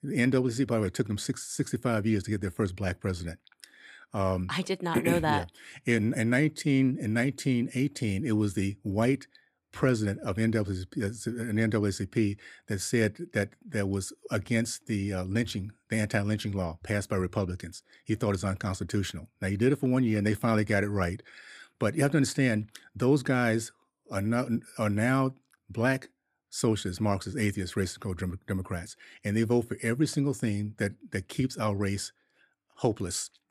the N.W.C. by the way took them six, 65 years to get their first black president. Um, I did not know that. Yeah. In, in 19 in 1918, it was the white president of an NAACP, NAACP that said that that was against the uh, lynching, the anti-lynching law passed by Republicans. He thought it was unconstitutional. Now, he did it for one year, and they finally got it right. But you have to understand, those guys are, not, are now black socialists, Marxists, atheists, racist Democrats, and they vote for every single thing that, that keeps our race hopeless.